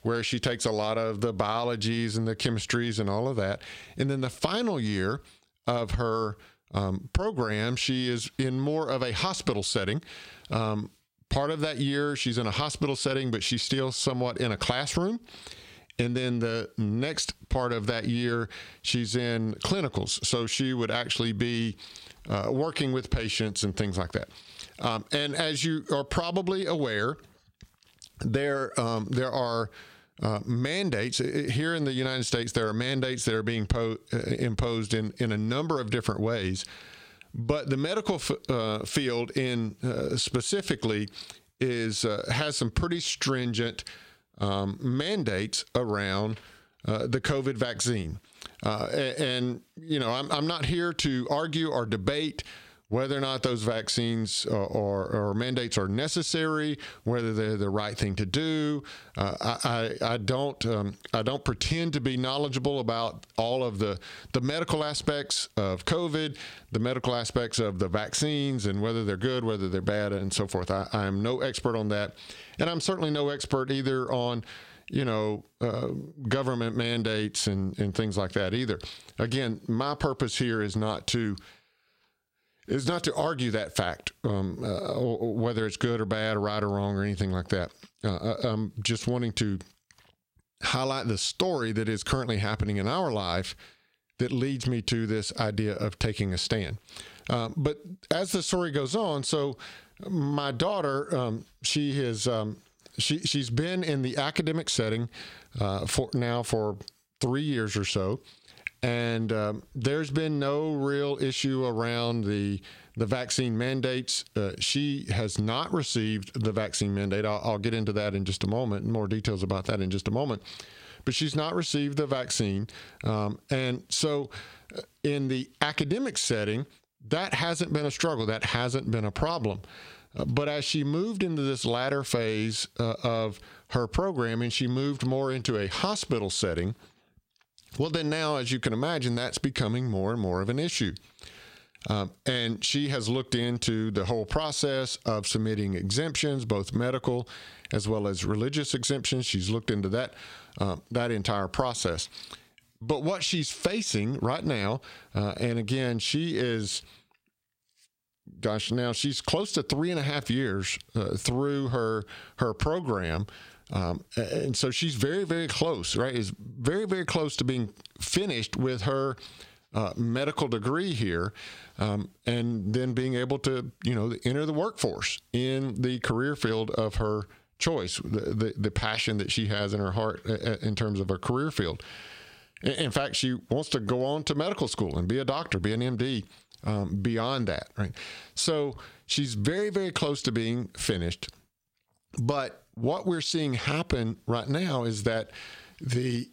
where she takes a lot of the biologies and the chemistries and all of that. And then the final year of her um, program, she is in more of a hospital setting. Um, part of that year, she's in a hospital setting, but she's still somewhat in a classroom. And then the next part of that year, she's in clinicals. So she would actually be uh, working with patients and things like that. Um, and as you are probably aware, there um, there are uh, mandates here in the United States. There are mandates that are being po- imposed in, in a number of different ways. But the medical f- uh, field, in uh, specifically, is uh, has some pretty stringent um, mandates around uh, the COVID vaccine. Uh, and you know, I'm I'm not here to argue or debate whether or not those vaccines are, or, or mandates are necessary, whether they're the right thing to do. Uh, I, I, I, don't, um, I don't pretend to be knowledgeable about all of the, the medical aspects of covid, the medical aspects of the vaccines, and whether they're good, whether they're bad, and so forth. i'm I no expert on that. and i'm certainly no expert either on, you know, uh, government mandates and, and things like that either. again, my purpose here is not to. Is not to argue that fact, um, uh, whether it's good or bad, or right or wrong, or anything like that. Uh, I'm just wanting to highlight the story that is currently happening in our life that leads me to this idea of taking a stand. Uh, but as the story goes on, so my daughter, um, she has, um, she she's been in the academic setting uh, for now for three years or so. And uh, there's been no real issue around the, the vaccine mandates. Uh, she has not received the vaccine mandate. I'll, I'll get into that in just a moment, more details about that in just a moment. But she's not received the vaccine. Um, and so, in the academic setting, that hasn't been a struggle, that hasn't been a problem. But as she moved into this latter phase uh, of her program, and she moved more into a hospital setting, well, then, now, as you can imagine, that's becoming more and more of an issue, um, and she has looked into the whole process of submitting exemptions, both medical as well as religious exemptions. She's looked into that uh, that entire process, but what she's facing right now, uh, and again, she is, gosh, now she's close to three and a half years uh, through her her program, um, and so she's very, very close. Right is very very close to being finished with her uh, medical degree here um, and then being able to you know enter the workforce in the career field of her choice the, the, the passion that she has in her heart in terms of a career field. In fact, she wants to go on to medical school and be a doctor, be an MD um, beyond that right? So she's very, very close to being finished but what we're seeing happen right now is that, the,